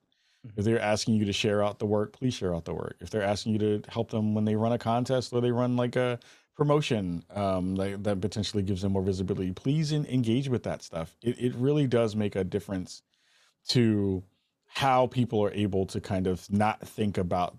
Mm-hmm. If they're asking you to share out the work, please share out the work. If they're asking you to help them when they run a contest or they run like a promotion um, they, that potentially gives them more visibility, please in- engage with that stuff. It, it really does make a difference to how people are able to kind of not think about